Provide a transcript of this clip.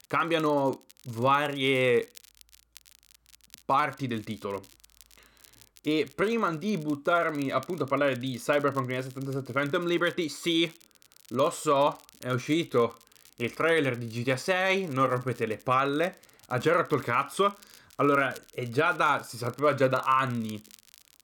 cambiano varie parti del titolo. E prima di buttarmi appunto a parlare di Cyberpunk 2077 Phantom Liberty, sì, lo so, è uscito il trailer di GTA 6 non rompete le palle, ha già rotto il cazzo, allora è già da... si sapeva già da anni,